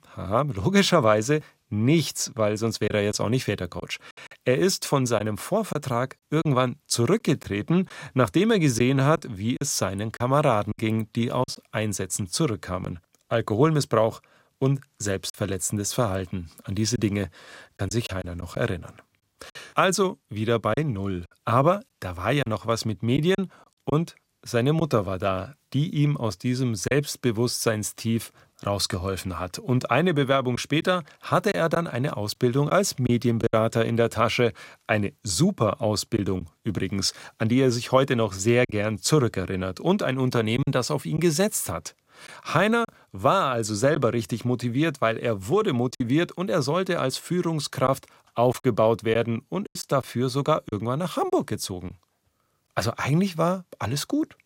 haha, logischerweise nichts, weil sonst wäre er jetzt auch nicht Vätercoach. Er ist von seinem Vorvertrag irgendwann zurückgetreten, nachdem er gesehen hat, wie es seinen Kameraden ging, die aus Einsätzen zurückkamen. Alkoholmissbrauch und selbstverletzendes Verhalten. An diese Dinge kann sich Heiner noch erinnern. Also wieder bei Null. Aber da war ja noch was mit Medien und seine Mutter war da. Die ihm aus diesem Selbstbewusstseinstief rausgeholfen hat. Und eine Bewerbung später hatte er dann eine Ausbildung als Medienberater in der Tasche. Eine super Ausbildung übrigens, an die er sich heute noch sehr gern zurückerinnert. Und ein Unternehmen, das auf ihn gesetzt hat. Heiner war also selber richtig motiviert, weil er wurde motiviert und er sollte als Führungskraft aufgebaut werden und ist dafür sogar irgendwann nach Hamburg gezogen. Also eigentlich war alles gut.